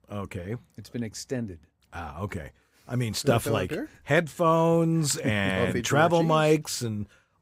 Okay. It's been extended. Ah, okay. I mean, stuff like headphones and oh, okay, travel geez. mics and